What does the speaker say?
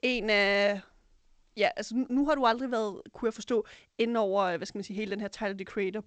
En af... Ja, altså nu har du aldrig været, kunne jeg forstå, ind over, hvad skal man sige, hele den her Tyler The